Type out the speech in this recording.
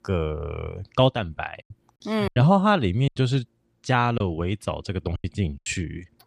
个高蛋白，嗯，然后它里面就是加了围藻这个东西进去，